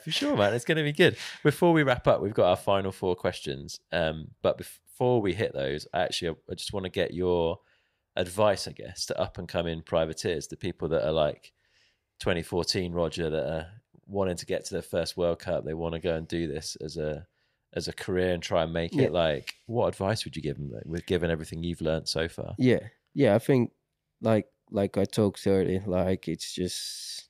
for sure man it's gonna be good before we wrap up we've got our final four questions um but before we hit those actually I just want to get your Advice, I guess, to up and coming privateers, the people that are like 2014 Roger that are wanting to get to their first World Cup, they want to go and do this as a as a career and try and make yeah. it. Like, what advice would you give them? Like, with given everything you've learned so far, yeah, yeah, I think like like I talked earlier, like it's just